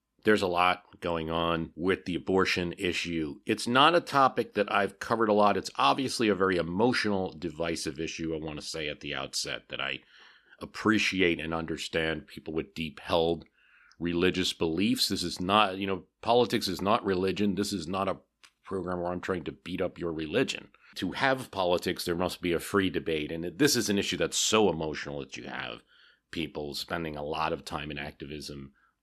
there's a lot going on with the abortion issue. It's not a topic that I've covered a lot. It's obviously a very emotional, divisive issue. I want to say at the outset that I appreciate and understand people with deep held religious beliefs. This is not, you know, politics is not religion. This is not a program where I'm trying to beat up your religion. To have politics, there must be a free debate. And this is an issue that's so emotional that you have people spending a lot of time in activism.